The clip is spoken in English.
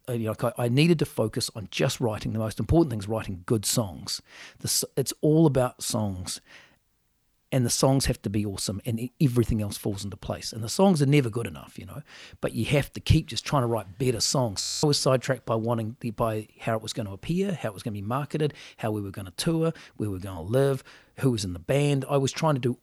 Uh, You know, I needed to focus on just writing the most important things: writing good songs. It's all about songs. And the songs have to be awesome, and everything else falls into place. And the songs are never good enough, you know. But you have to keep just trying to write better songs. I was sidetracked by wanting the, by how it was going to appear, how it was going to be marketed, how we were going to tour, where we were going to live, who was in the band. I was trying to do